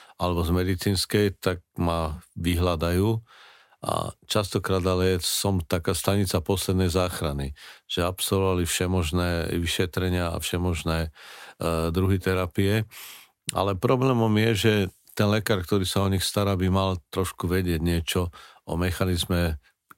alebo z medicínskej, tak ma vyhľadajú. A častokrát ale som taká stanica poslednej záchrany, že absolvovali všemožné vyšetrenia a všemožné uh, druhy terapie. Ale problémom je, že ten lekár, ktorý sa o nich stará, by mal trošku vedieť niečo o mechanizme,